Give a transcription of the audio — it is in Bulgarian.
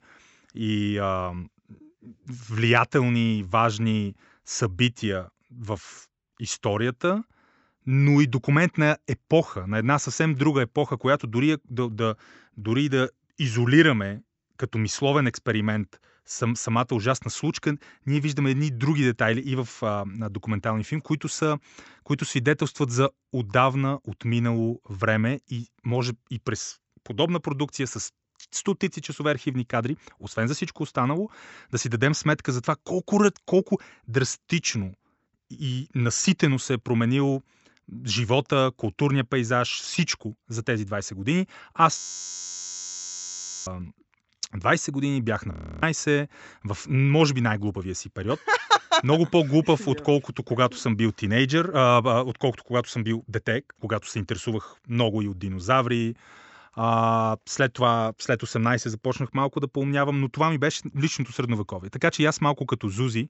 и а, влиятелни, важни събития в историята но и документна епоха, на една съвсем друга епоха, която дори да, да, дори да изолираме като мисловен експеримент съм, самата ужасна случка, ние виждаме едни други детайли и в а, документални филм, които са, които свидетелстват за отдавна, отминало време и може и през подобна продукция с стотици часове архивни кадри, освен за всичко останало, да си дадем сметка за това колко, ред, колко драстично и наситено се е променило живота, културния пейзаж, всичко за тези 20 години. Аз а, 20 години бях на 15, в може би най-глупавия си период. Много по-глупав, отколкото когато съм бил тинейджър, отколкото когато съм бил дете, когато се интересувах много и от динозаври. А, след това, след 18 започнах малко да поумнявам, но това ми беше личното средновековие. Така че аз малко като Зузи,